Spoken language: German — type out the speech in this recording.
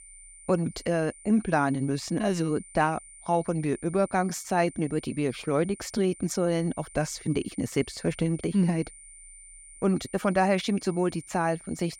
und äh, implanen müssen. Also da brauchen wir Übergangszeiten, über die wir schleunigst treten sollen. Auch das finde ich eine Selbstverständlichkeit. Hm. Und von daher stimmt sowohl die Zahl von